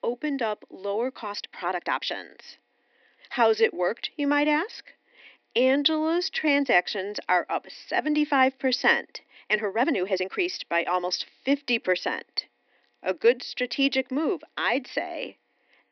opened up lower cost product options. How's it worked, you might ask? Angela's transactions are up 75%, and her revenue has increased by almost 50%. A good strategic move, I'd say.